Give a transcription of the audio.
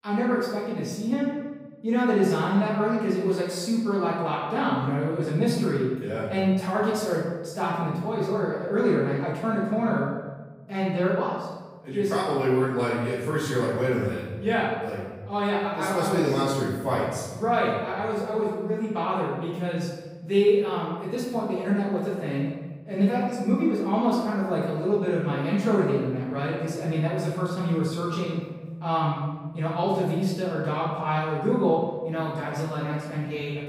I never expected to see him, you know, the design that early because it was like super like locked down, you know, it was a mystery. Yeah. And Target started stocking the toys earlier and I, I turned a corner and there it was. And Just, you probably weren't like, at first you're like, wait a minute. Yeah. Like. Oh yeah, I, this must I was, be the monster he fights. Right, yeah. I, I was I was really bothered because they um, at this point the internet was a thing, and in fact this movie was almost kind of like a little bit of my intro to the internet, right? Because I mean that was the first time you were searching, um, you know Alta Vista or Dogpile or Google, you know Godzilla nineteen ninety eight